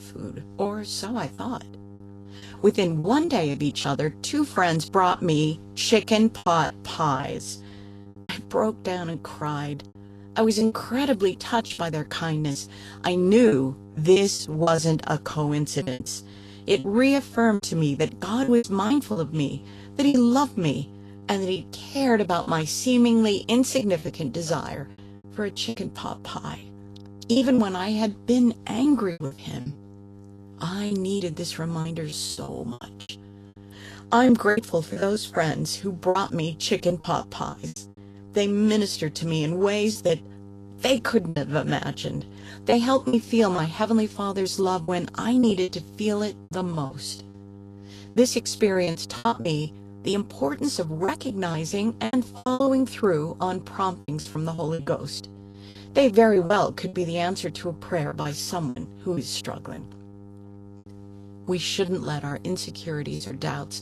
food, or so I thought. Within one day of each other two friends brought me Chicken pot pies. I broke down and cried. I was incredibly touched by their kindness. I knew this wasn't a coincidence. It reaffirmed to me that God was mindful of me, that He loved me, and that He cared about my seemingly insignificant desire for a chicken pot pie, even when I had been angry with Him. I needed this reminder so much. I'm grateful for those friends who brought me chicken pot pies. They ministered to me in ways that they couldn't have imagined. They helped me feel my Heavenly Father's love when I needed to feel it the most. This experience taught me the importance of recognizing and following through on promptings from the Holy Ghost. They very well could be the answer to a prayer by someone who is struggling. We shouldn't let our insecurities or doubts